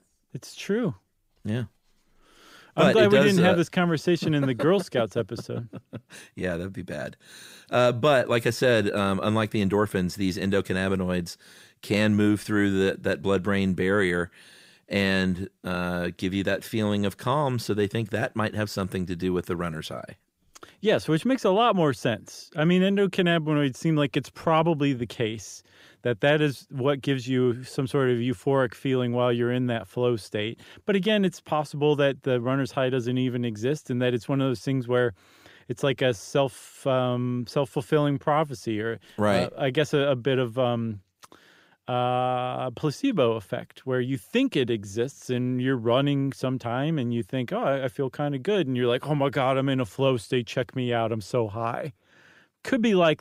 It's true. Yeah. But I'm glad we does, didn't uh, have this conversation in the Girl Scouts episode. yeah, that'd be bad. Uh, but like I said, um, unlike the endorphins, these endocannabinoids can move through the, that blood brain barrier and uh, give you that feeling of calm. So they think that might have something to do with the runner's eye. Yes, which makes a lot more sense. I mean, endocannabinoids seem like it's probably the case that that is what gives you some sort of euphoric feeling while you're in that flow state. But again, it's possible that the runner's high doesn't even exist, and that it's one of those things where it's like a self um, self fulfilling prophecy, or right. uh, I guess a, a bit of. Um, uh, placebo effect where you think it exists and you're running sometime and you think, Oh, I feel kind of good, and you're like, Oh my god, I'm in a flow state, check me out, I'm so high. Could be